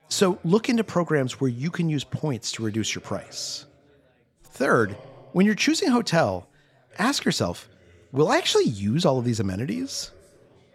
So look into programs where you can use points to reduce your price. Third, when you're choosing a hotel, Ask yourself, will I actually use all of these amenities?